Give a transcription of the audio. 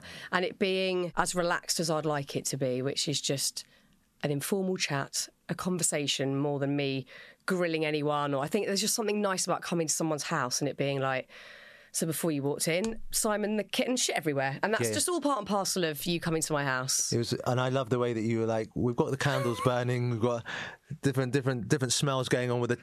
and it being as relaxed as I'd like it to be, which is just an informal chat, a conversation more than me grilling anyone or I think there's just something nice about coming to someone's house and it being like so before you walked in, Simon the kitten shit everywhere, and that's Kids. just all part and parcel of you coming to my house it was and I love the way that you were like we've got the candles burning, we've got different different different smells going on with a